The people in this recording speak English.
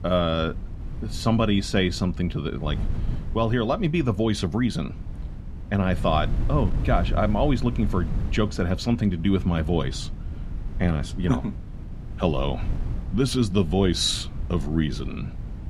somebody say something to the like well here let me be the voice of reason and i thought oh gosh i'm always looking for jokes that have something to do with my voice and I, you know hello this is the voice of reason